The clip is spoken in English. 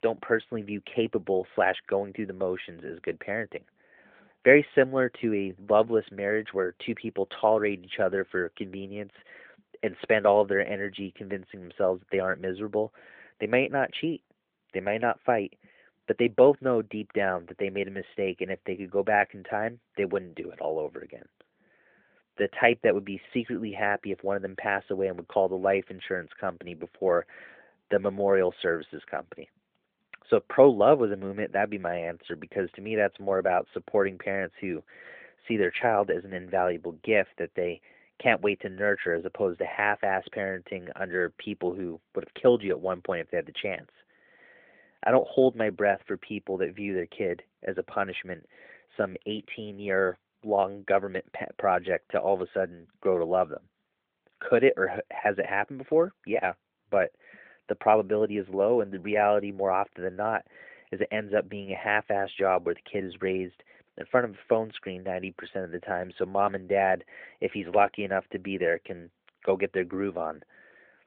don't personally view capable slash going through the motions as good parenting. Very similar to a loveless marriage where two people tolerate each other for convenience. And spend all of their energy convincing themselves that they aren't miserable. They might not cheat. They might not fight, but they both know deep down that they made a mistake. And if they could go back in time, they wouldn't do it all over again. The type that would be secretly happy if one of them passed away and would call the life insurance company before the memorial services company. So, pro love was a movement. That'd be my answer because to me, that's more about supporting parents who see their child as an invaluable gift that they can't wait to nurture as opposed to half-ass parenting under people who would have killed you at one point if they had the chance i don't hold my breath for people that view their kid as a punishment some 18 year long government pet project to all of a sudden grow to love them could it or has it happened before yeah but the probability is low and the reality more often than not is it ends up being a half-ass job where the kid is raised in front of the phone screen ninety percent of the time so mom and dad if he's lucky enough to be there can go get their groove on.